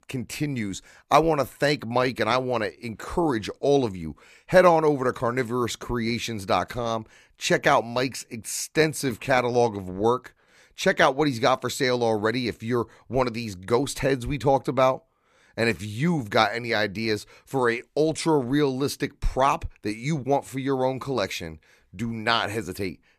continues. I want to thank Mike and I want to encourage all of you. Head on over to carnivorouscreations.com. Check out Mike's extensive catalog of work. Check out what he's got for sale already if you're one of these ghost heads we talked about. And if you've got any ideas for a ultra realistic prop that you want for your own collection, do not hesitate